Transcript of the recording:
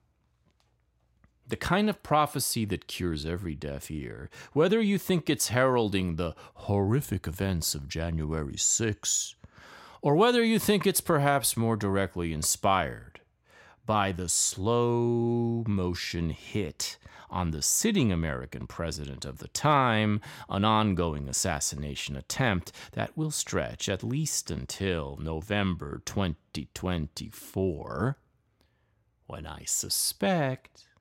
The kind of prophecy that cures every deaf ear, whether you think it's heralding the horrific events of January 6th, or whether you think it's perhaps more directly inspired. By the slow motion hit on the sitting American president of the time, an ongoing assassination attempt that will stretch at least until November 2024, when I suspect